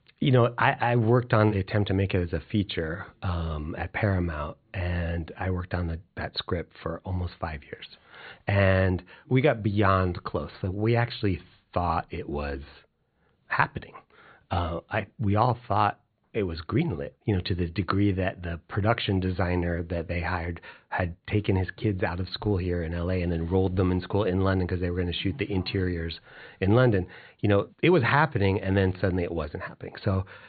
you know, I, I worked on the attempt to make it as a feature um, at Paramount, and I worked on the, that script for almost five years, and we got beyond close. So we actually thought it was happening. Uh, I, we all thought. It was greenlit, you know, to the degree that the production designer that they hired had taken his kids out of school here in LA and then enrolled them in school in London because they were going to shoot the interiors in London. You know, it was happening, and then suddenly it wasn't happening. So